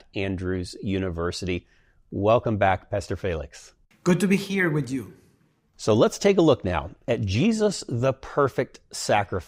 Andrews University. Welcome back, Pastor Felix. Good to be here with you. So let's take a look now at Jesus, the perfect